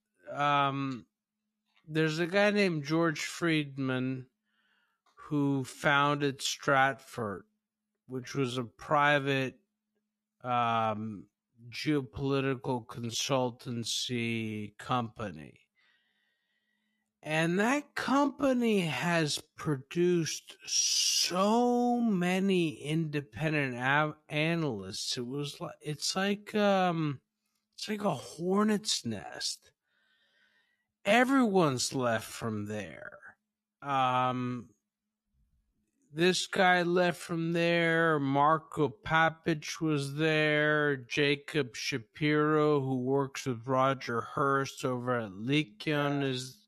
um, there's a guy named george Friedman who founded stratford which was a private um, geopolitical consultancy company and that company has produced so many independent av- analysts it was like, it's like um it's like a hornet's nest everyone's left from there um this guy left from there. Marco Papich was there. Jacob Shapiro, who works with Roger Hurst over at yeah. is